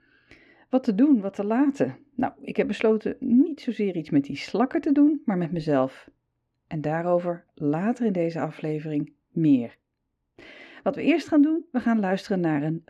Wat te doen, wat te laten? Nou, ik heb besloten niet zozeer iets met die slakker te doen, maar met mezelf. En daarover later in deze aflevering meer. Wat we eerst gaan doen, we gaan luisteren naar een